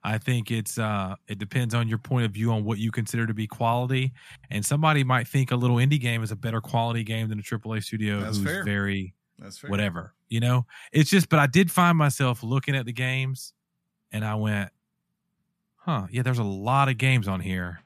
I think it's uh it depends on your point of view on what you consider to be quality, and somebody might think a little indie game is a better quality game than a AAA studio that's who's fair. very. That's fair. Whatever. You know, it's just, but I did find myself looking at the games and I went, huh. Yeah, there's a lot of games on here.